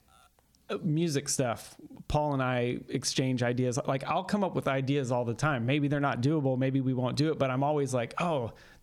music stuff. Paul and I exchange ideas. Like, I'll come up with ideas all the time. Maybe they're not doable. Maybe we won't do it, but I'm always like, oh,